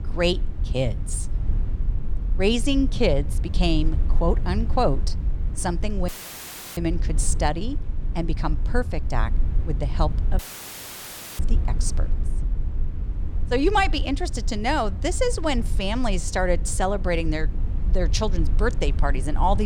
great kids raising kids became quote unquote something women could study and become perfect at with the help of the experts so you might be interested to know this is when families started celebrating their, their children's birthday parties in all